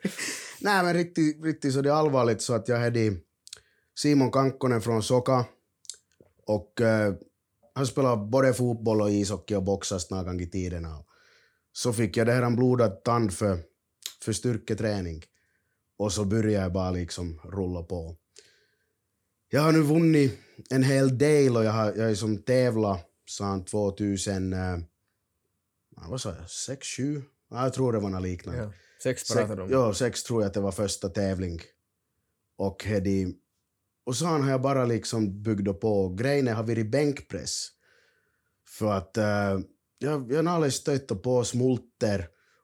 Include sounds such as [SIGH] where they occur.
[LAUGHS] Nej men riktigt, riktigt så, det är allvarligt så att jag är hade... Simon Kankkonen från Soka. och Han äh, spelade både fotboll och ishockey och boxades några gånger i tiden. Så fick jag det här, en blodad tand för, för styrketräning. Och så började jag bara liksom rulla på. Jag har nu vunnit en hel del och jag har jag är som tävlat, sedan 2000... Vad äh, sa jag, 6, Jag tror det var något liknande. Ja, sex Ja, sex tror jag att det var första tävling. Och hade och så har jag bara liksom byggt på. Grejen har varit i bänkpress. För att äh, jag har aldrig stött på smulter.